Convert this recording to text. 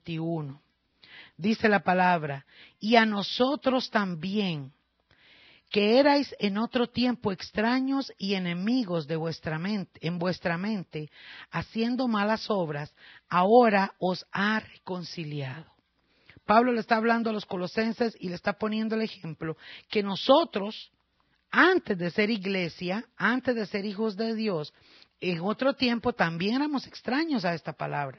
Dice la palabra, y a nosotros también que erais en otro tiempo extraños y enemigos de vuestra mente, en vuestra mente, haciendo malas obras, ahora os ha reconciliado. Pablo le está hablando a los colosenses y le está poniendo el ejemplo que nosotros antes de ser iglesia, antes de ser hijos de Dios, en otro tiempo también éramos extraños a esta